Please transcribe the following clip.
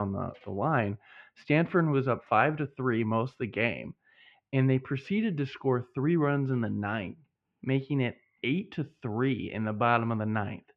the, the line stanford was up 5 to 3 most of the game and they proceeded to score three runs in the ninth making it 8 to 3 in the bottom of the ninth